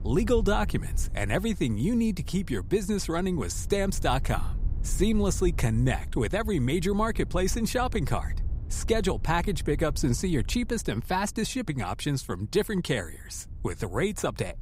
legal documents, and everything you need to keep your business running with Stamps.com seamlessly connect with every major marketplace and shopping cart. Schedule package pickups and see your cheapest and fastest shipping options from different carriers, with rates up to